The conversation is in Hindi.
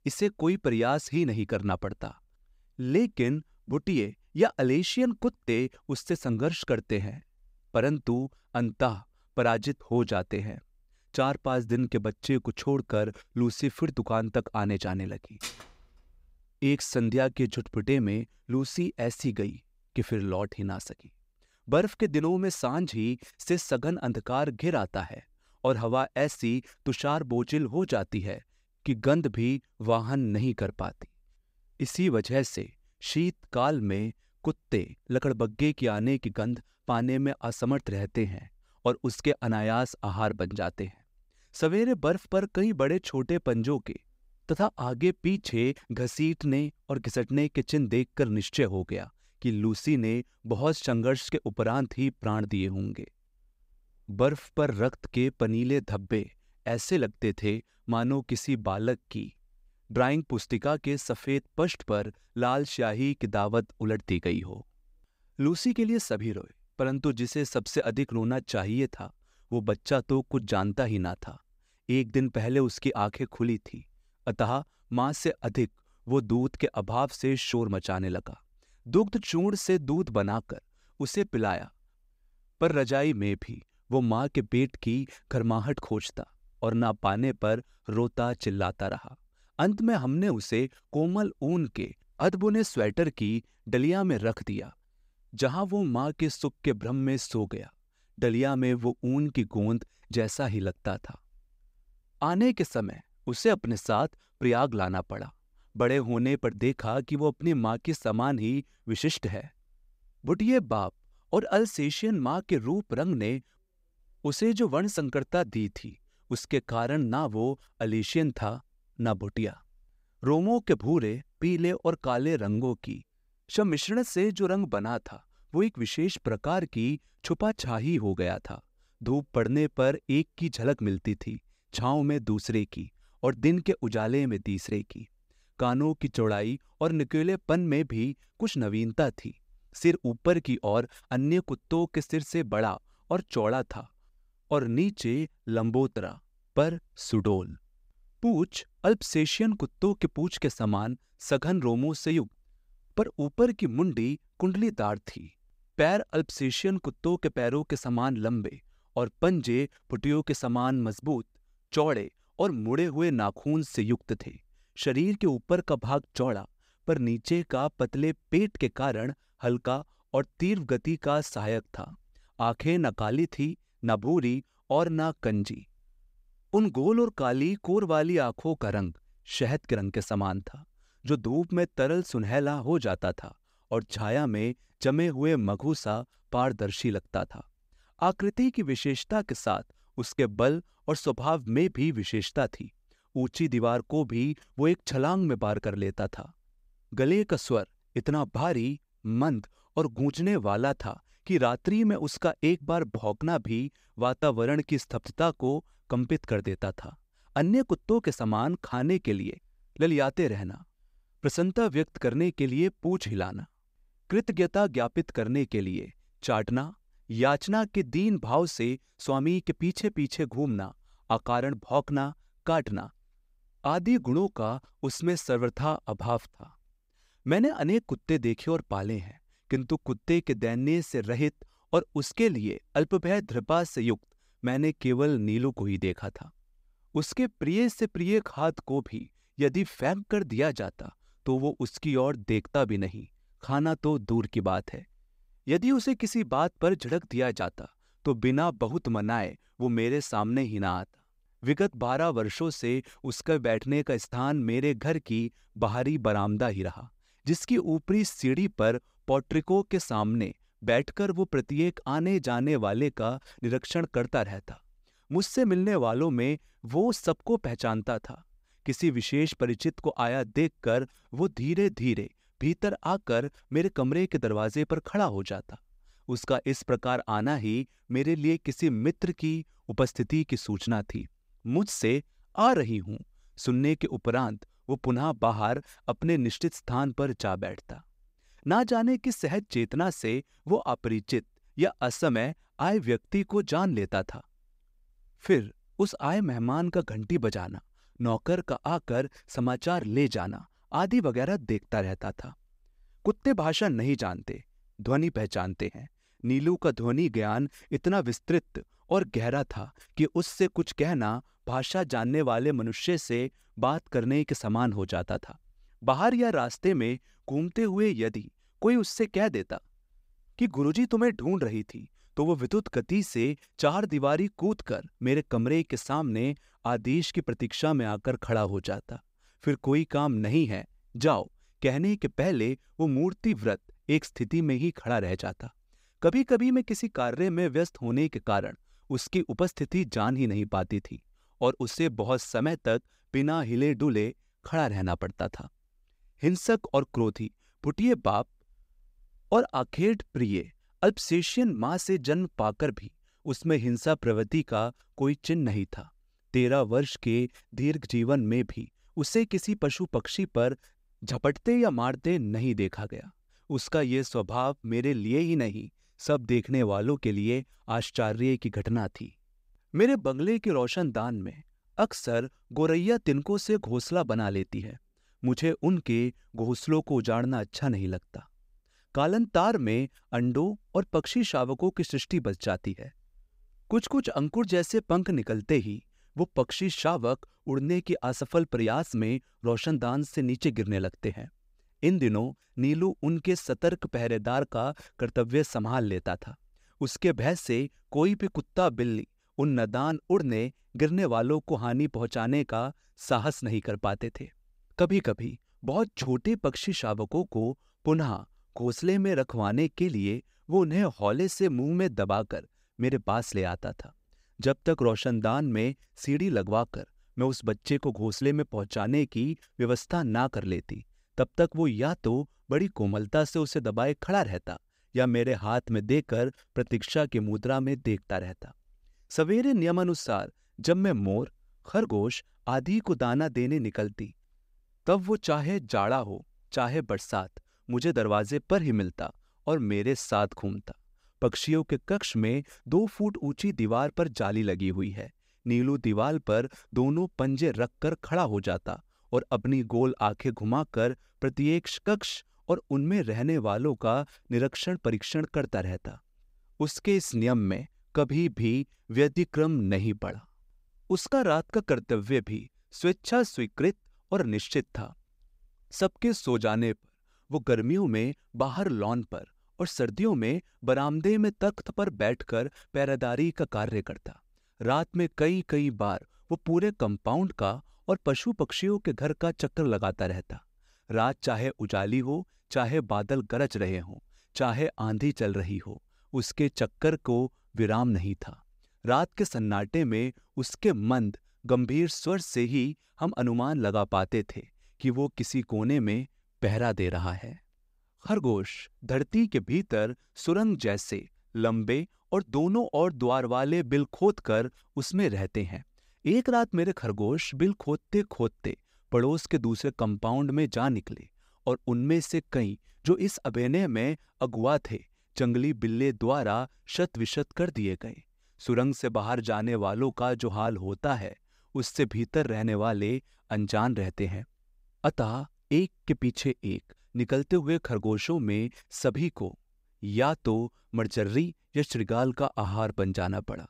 इसे कोई प्रयास ही नहीं करना पड़ता लेकिन बुटिए या अलेशियन कुत्ते उससे संघर्ष करते हैं परंतु अंत पराजित हो जाते हैं चार पांच दिन के बच्चे को छोड़कर लूसी दुकान तक आने जाने लगी एक संध्या के झटपटे में लूसी ऐसी गई कि फिर लौट ही ना सकी बर्फ के दिनों में सांझ ही से सघन अंधकार घिर आता है और हवा ऐसी तुषार बोझिल हो जाती है कि गंध भी वाहन नहीं कर पाती इसी वजह से शीतकाल में कुत्ते लकड़बग्गे की आने की गंध पाने में असमर्थ रहते हैं और उसके अनायास आहार बन जाते हैं सवेरे बर्फ पर कई बड़े छोटे पंजों के तथा आगे पीछे घसीटने और घिसटने के चिन्ह देखकर निश्चय हो गया कि लूसी ने बहुत संघर्ष के उपरांत ही प्राण दिए होंगे बर्फ पर रक्त के पनीले धब्बे ऐसे लगते थे मानो किसी बालक की ड्राइंग पुस्तिका के सफ़ेद पष्ट पर लालश्या की दावत उलटती गई हो लूसी के लिए सभी रोए परंतु जिसे सबसे अधिक रोना चाहिए था वो बच्चा तो कुछ जानता ही ना था एक दिन पहले उसकी आंखें खुली थी अतः माँ से अधिक वो दूध के अभाव से शोर मचाने लगा दुग्ध चूड़ से दूध बनाकर उसे पिलाया पर रजाई में भी वो माँ के पेट की घरमाहट खोजता और ना पाने पर रोता चिल्लाता रहा अंत में हमने उसे कोमल ऊन के अदबुने स्वेटर की डलिया में रख दिया जहां वो माँ के सुख के भ्रम में सो गया डलिया में वो ऊन की गोंद जैसा ही लगता था आने के समय उसे अपने साथ प्रयाग लाना पड़ा बड़े होने पर देखा कि वो अपनी माँ के समान ही विशिष्ट है बुटिए बाप और अलसेषियन माँ के रूप रंग ने उसे जो संकरता दी थी उसके कारण ना वो अलेशियन था ना बुटिया रोमों के भूरे पीले और काले रंगों की मिश्रण से जो रंग बना था वो एक विशेष प्रकार की छाही हो गया था धूप पड़ने पर एक की झलक मिलती थी छाँव में दूसरे की और दिन के उजाले में तीसरे की कानों की चौड़ाई और निकिले पन में भी कुछ नवीनता थी सिर ऊपर की ओर अन्य कुत्तों के सिर से बड़ा और चौड़ा था और नीचे लंबोतरा पर सुडोल पूछ अल्पसेशियन कुत्तों के पूछ के समान सघन रोमो से युक्त पर ऊपर की मुंडी कुंडलीदार थी पैर अल्पसेशियन कुत्तों के पैरों के समान लंबे और पंजे पुटियों के समान मजबूत चौड़े और मुड़े हुए नाखून से युक्त थे शरीर के ऊपर का भाग चौड़ा पर नीचे का पतले पेट के कारण हल्का और तीव्र गति का सहायक था आंखें न काली थी न भूरी और न कंजी उन गोल और काली कोर वाली आंखों का रंग शहद के रंग के समान था जो धूप में तरल सुनहला हो जाता था और छाया में जमे हुए मघूसा पारदर्शी लगता था आकृति की विशेषता के साथ उसके बल और स्वभाव में भी विशेषता थी ऊंची दीवार को भी वो एक छलांग में पार कर लेता था गले का स्वर इतना भारी मंद और गूंजने वाला था कि रात्रि में उसका एक बार भौंकना भी वातावरण की स्थब्धता को कंपित कर देता था अन्य कुत्तों के समान खाने के लिए ललियाते रहना प्रसन्नता व्यक्त करने के लिए पूछ हिलाना कृतज्ञता ज्ञापित करने के लिए चाटना याचना के दीन भाव से स्वामी के पीछे पीछे घूमना आकारण भौंकना काटना आदि गुणों का उसमें सर्वथा अभाव था मैंने अनेक कुत्ते देखे और पाले हैं किंतु कुत्ते के दैन्य से रहित और उसके लिए अल्पभय धृपा से युक्त मैंने केवल नीलू को ही देखा था उसके प्रिय से प्रिय खाद को भी यदि फेंक कर दिया जाता तो वो उसकी ओर देखता भी नहीं खाना तो दूर की बात है यदि उसे किसी बात पर झड़क दिया जाता तो बिना बहुत मनाए वो मेरे सामने ही ना आता विगत बारह वर्षों से उसके बैठने का स्थान मेरे घर की बाहरी बरामदा ही रहा जिसकी ऊपरी सीढ़ी पर पोट्रिको के सामने बैठकर वो प्रत्येक आने जाने वाले का निरीक्षण करता रहता मुझसे मिलने वालों में वो सबको पहचानता था किसी विशेष परिचित को आया देखकर वो धीरे धीरे भीतर आकर मेरे कमरे के दरवाजे पर खड़ा हो जाता उसका इस प्रकार आना ही मेरे लिए किसी मित्र की उपस्थिति की सूचना थी मुझसे आ रही हूँ सुनने के उपरांत वो पुनः बाहर अपने निश्चित स्थान पर जा बैठता ना जाने किस सहज चेतना से वो अपरिचित या असमय आय व्यक्ति को जान लेता था फिर उस आए मेहमान का घंटी बजाना नौकर का आकर समाचार ले जाना आदि वगैरह देखता रहता था कुत्ते भाषा नहीं जानते ध्वनि पहचानते हैं नीलू का ध्वनि ज्ञान इतना विस्तृत और गहरा था कि उससे कुछ कहना भाषा जानने वाले मनुष्य से बात करने के समान हो जाता था बाहर या रास्ते में घूमते हुए यदि कोई उससे कह देता कि गुरुजी तुम्हें ढूंढ रही थी तो वो विद्युत गति से चार दीवारी कूदकर मेरे कमरे के सामने आदेश की प्रतीक्षा में आकर खड़ा हो जाता फिर कोई काम नहीं है जाओ कहने के पहले वो मूर्ति व्रत एक स्थिति में ही खड़ा रह जाता कभी कभी मैं किसी कार्य में व्यस्त होने के कारण उसकी उपस्थिति जान ही नहीं पाती थी और उसे बहुत समय तक बिना हिले डुले खड़ा रहना पड़ता था हिंसक और क्रोधी फुटिए बाप और आखेड़ प्रिय अल्पशेषियन माँ से जन्म पाकर भी उसमें हिंसा प्रवृत्ति का कोई चिन्ह नहीं था तेरह वर्ष के दीर्घ जीवन में भी उसे किसी पशु पक्षी पर झपटते या मारते नहीं देखा गया उसका ये स्वभाव मेरे लिए ही नहीं सब देखने वालों के लिए आश्चर्य की घटना थी मेरे बंगले के रोशनदान में अक्सर गोरैया तिनकों से घोंसला बना लेती है मुझे उनके घोंसलों को उजाड़ना अच्छा नहीं लगता कालंतार में अंडों और पक्षी शावकों की सृष्टि बच जाती है कुछ कुछ अंकुर जैसे पंख निकलते ही वो पक्षी शावक उड़ने के असफल प्रयास में रोशनदान से नीचे गिरने लगते हैं इन दिनों नीलू उनके सतर्क पहरेदार का कर्तव्य संभाल लेता था उसके भय से कोई भी कुत्ता बिल्ली उन नदान उड़ने गिरने वालों को हानि पहुंचाने का साहस नहीं कर पाते थे कभी कभी बहुत छोटे पक्षी शावकों को पुनः घोंसले में रखवाने के लिए वो उन्हें हौले से मुंह में दबाकर मेरे पास ले आता था जब तक रोशनदान में सीढ़ी लगवाकर मैं उस बच्चे को घोंसले में पहुंचाने की व्यवस्था न कर लेती तब तक वो या तो बड़ी कोमलता से उसे दबाए खड़ा रहता या मेरे हाथ में देकर प्रतीक्षा की मुद्रा में देखता रहता सवेरे नियमानुसार जब मैं मोर खरगोश आदि को दाना देने निकलती तब वो चाहे जाड़ा हो चाहे बरसात मुझे दरवाजे पर ही मिलता और मेरे साथ घूमता पक्षियों के कक्ष में दो फुट ऊंची दीवार पर जाली लगी हुई है नीलू दीवाल पर दोनों पंजे रखकर खड़ा हो जाता और अपनी गोल आंखें घुमाकर प्रत्येक कक्ष और उनमें रहने वालों का निरीक्षण परीक्षण करता रहता उसके इस नियम में कभी भी व्यतिक्रम नहीं पड़ा उसका रात का कर्तव्य भी स्वेच्छा स्वीकृत और निश्चित था सबके सो जाने पर वो गर्मियों में बाहर लॉन पर और सर्दियों में बरामदे में तख्त पर बैठकर कर पैरादारी का कार्य करता रात में कई कई बार वो पूरे कंपाउंड का और पशु पक्षियों के घर का चक्कर लगाता रहता रात चाहे उजाली हो चाहे बादल गरज रहे हों चाहे आंधी चल रही हो उसके चक्कर को विराम नहीं था रात के सन्नाटे में उसके मंद गंभीर स्वर से ही हम अनुमान लगा पाते थे कि वो किसी कोने में पहरा दे रहा है खरगोश धरती के भीतर सुरंग जैसे लंबे और दोनों और द्वार वाले बिल खोद कर उसमें रहते हैं एक रात मेरे खरगोश बिल खोदते खोदते पड़ोस के दूसरे कंपाउंड में जा निकले और उनमें से कई जो इस अभिनय में अगुआ थे जंगली बिल्ले द्वारा विशत कर दिए गए सुरंग से बाहर जाने वालों का जो हाल होता है उससे भीतर रहने वाले अनजान रहते हैं अतः एक के पीछे एक निकलते हुए खरगोशों में सभी को या तो मर्चर्री या श्रीगाल का आहार बन जाना